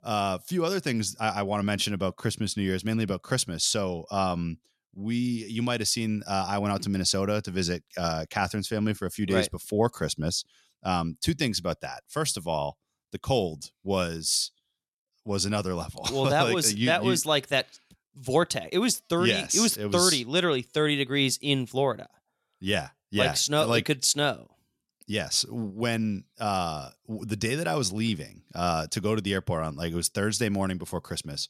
a uh, few other things I, I want to mention about Christmas New Year's, mainly about Christmas. So um we you might have seen uh, I went out to Minnesota to visit uh Catherine's family for a few days right. before Christmas. Um two things about that. First of all, the cold was was another level. Well, that like, was uh, you, that you, was like that vortex. It was thirty. Yes, it, was it was thirty, literally thirty degrees in Florida. Yeah, Yeah. like snow. Like it could snow. Yes. When uh w- the day that I was leaving uh to go to the airport on, like it was Thursday morning before Christmas,